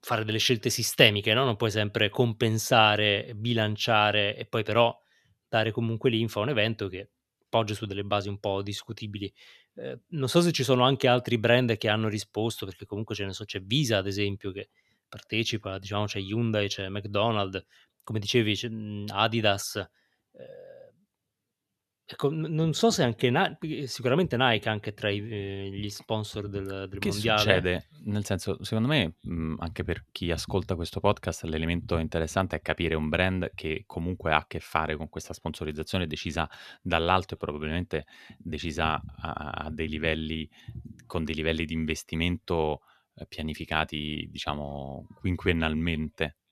fare delle scelte sistemiche, no? Non puoi sempre compensare, bilanciare e poi però dare comunque l'infa a un evento che poggia su delle basi un po' discutibili. Eh, non so se ci sono anche altri brand che hanno risposto perché comunque ce ne so c'è Visa ad esempio che partecipa, diciamo, c'è Hyundai, c'è McDonald's, come dicevi c'è Adidas eh... Ecco, non so se anche Nike, sicuramente Nike anche tra i, gli sponsor del, del che Mondiale. che succede, nel senso secondo me anche per chi ascolta questo podcast l'elemento interessante è capire un brand che comunque ha a che fare con questa sponsorizzazione decisa dall'alto e probabilmente decisa a dei livelli, con dei livelli di investimento pianificati diciamo quinquennalmente,